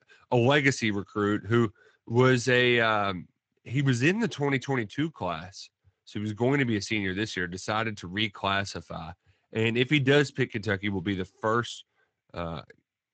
a legacy recruit who was a. Um, he was in the 2022 class. So he was going to be a senior this year. Decided to reclassify, and if he does pick Kentucky, will be the first uh,